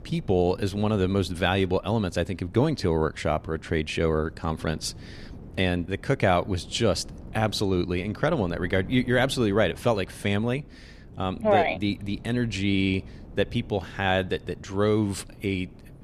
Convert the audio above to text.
people is one of the most valuable elements, I think, of going to a workshop or a trade show or a conference. And the cookout was just absolutely incredible in that regard. You are absolutely right. It felt like family. Um, right. the, the the energy that people had that that drove a